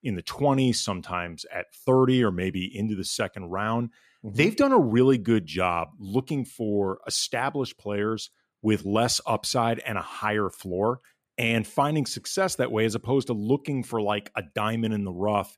in the 20s, sometimes at 30 or maybe into the second round, they've done a really good job looking for established players with less upside and a higher floor. And finding success that way as opposed to looking for like a diamond in the rough